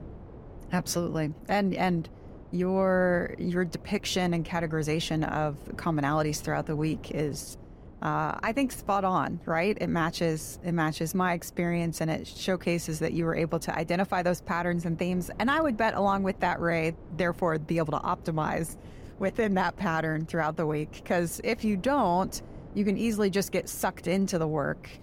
Absolutely, and and your your depiction and categorization of commonalities throughout the week is. Uh, i think spot on right it matches it matches my experience and it showcases that you were able to identify those patterns and themes and i would bet along with that ray therefore be able to optimize within that pattern throughout the week because if you don't you can easily just get sucked into the work